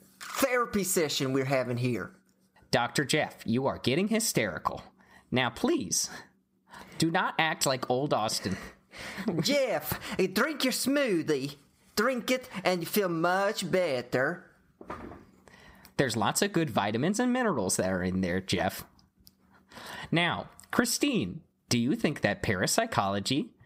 therapy session we're having here. Doctor Jeff, you are getting hysterical. Now please, do not act like old Austin. Jeff, drink your smoothie. Drink it, and you feel much better. There's lots of good vitamins and minerals that are in there, Jeff. Now, Christine, do you think that parapsychology